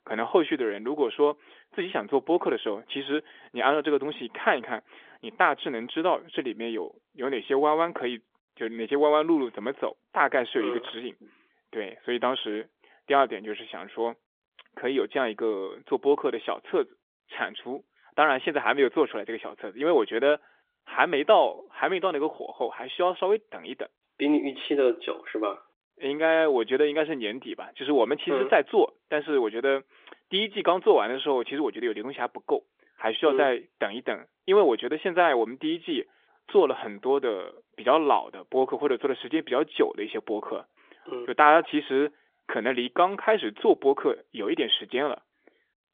可能后续的人如果说自己想做播客的时候，其实你按照这个东西看一看，你大致能知道这里面有有哪些弯弯，可以就是哪些弯弯路路怎么走，大概是有一个指引。对，所以当时第二点就是想说，可以有这样一个做播客的小册子产出。当然，现在还没有做出来这个小册子，因为我觉得。还没到，还没到那个火候，还需要稍微等一等。比你预期的久是吧？应该，我觉得应该是年底吧。就是我们其实在做，嗯、但是我觉得第一季刚做完的时候，其实我觉得有些东西还不够，还需要再等一等、嗯。因为我觉得现在我们第一季做了很多的比较老的播客，或者做的时间比较久的一些播客，嗯，就大家其实可能离刚开始做播客有一点时间了。